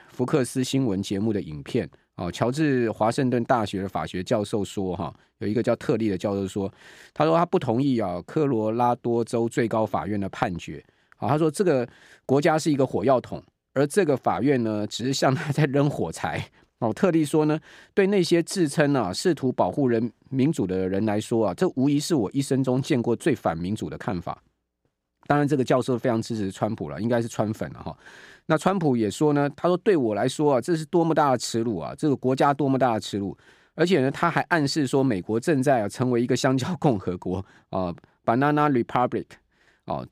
福克斯新闻节目的影片。哦，乔治华盛顿大学的法学教授说，哈、哦，有一个叫特利的教授说，他说他不同意啊，科罗拉多州最高法院的判决。啊、哦，他说这个国家是一个火药桶，而这个法院呢，只是向他在扔火柴。哦，特利说呢，对那些自称啊试图保护人民主的人来说啊，这无疑是我一生中见过最反民主的看法。当然，这个教授非常支持川普了，应该是川粉了哈。那川普也说呢，他说对我来说啊，这是多么大的耻辱啊！这个国家多么大的耻辱！而且呢，他还暗示说，美国正在成为一个香蕉共和国啊 （banana republic） 啊